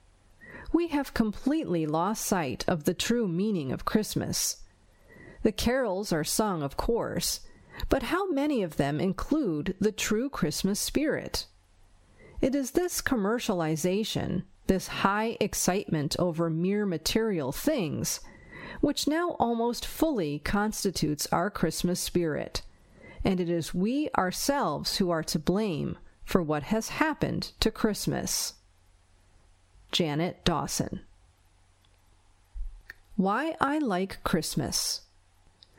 We have completely lost sight of the true meaning of Christmas. The carols are sung, of course, but how many of them include the true Christmas spirit? It is this commercialization, this high excitement over mere material things, which now almost fully constitutes our Christmas spirit. And it is we ourselves who are to blame for what has happened to Christmas. Janet Dawson. Why I Like Christmas.